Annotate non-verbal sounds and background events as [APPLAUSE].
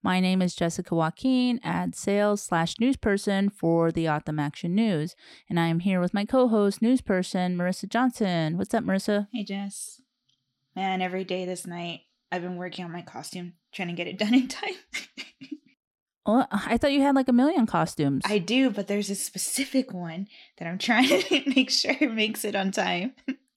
My name is Jessica Joaquin at sales slash newsperson for the Autumn Action News. And I am here with my co host, newsperson Marissa Johnson. What's up, Marissa? Hey, Jess. Man, every day this night, I've been working on my costume, trying to get it done in time. [LAUGHS] well, I thought you had like a million costumes. I do, but there's a specific one that I'm trying to make sure it makes it on time. [LAUGHS]